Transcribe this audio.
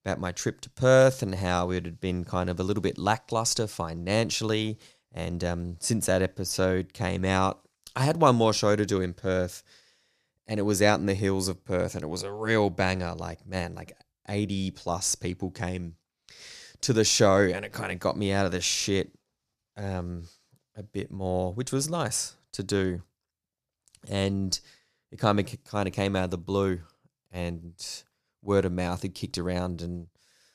about my trip to Perth and how it had been kind of a little bit lackluster financially. And um, since that episode came out, I had one more show to do in Perth, and it was out in the hills of Perth, and it was a real banger. Like, man, like 80 plus people came. To the show, and it kind of got me out of the shit um, a bit more, which was nice to do. And it kind of kind of came out of the blue, and word of mouth had kicked around, and